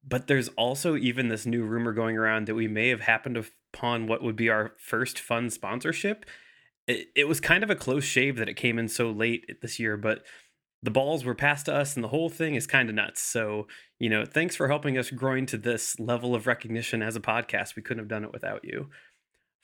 but there's also even this new rumor going around that we may have happened upon what would be our first fun sponsorship. It, it was kind of a close shave that it came in so late this year, but the balls were passed to us and the whole thing is kind of nuts so you know thanks for helping us grow into this level of recognition as a podcast we couldn't have done it without you